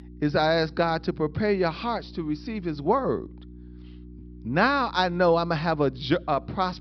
is I ask God to prepare your hearts to receive his word. Now I know I'm going to have a, a